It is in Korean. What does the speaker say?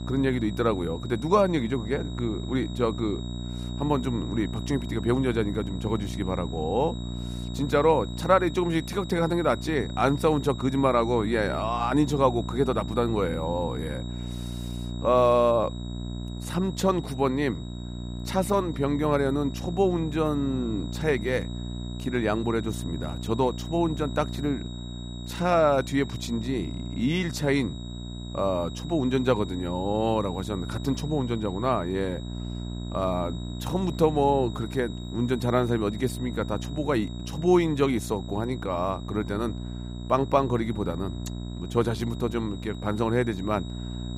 그런 얘기도 있더라고요. 근데 누가 한 얘기죠? 그게 그 우리 저그 한번 좀 우리 박준희 p 디가 배운 여자니까 좀 적어주시기 바라고 진짜로 차라리 조금씩 티격태격하는 게 낫지 안 싸운 척 거짓말하고 예 아닌 척하고 그게 더 나쁘다는 거예요. 예어 3천 9번 님 차선 변경하려는 초보 운전 차에게 길을 양보 해줬습니다. 저도 초보 운전 딱지를 차 뒤에 붙인지 (2일차인) 어~ 아, 초보 운전자거든요라고 하셨는데 같은 초보 운전자구나 예 아~ 처음부터 뭐~ 그렇게 운전 잘하는 사람이 어디 있겠습니까 다 초보가 초보인 적이 있었고 하니까 그럴 때는 빵빵거리기보다는 뭐~ 저 자신부터 좀 이렇게 반성을 해야 되지만